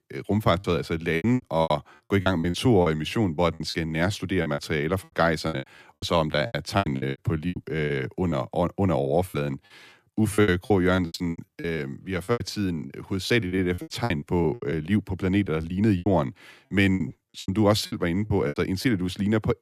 rumfartøjet altså lande og gå i gang med en toårig mission, hvor den skal nærstudere materialer fra gejserne, og så om der er tegn øh, på liv øh, under, or, under overfladen. Uffe Grå Jørgensen, øh, vi har før i tiden hovedsageligt lidt efter tegn på øh, liv på planeter, der lignede jorden, men som du også selv var inde på, altså en ligner på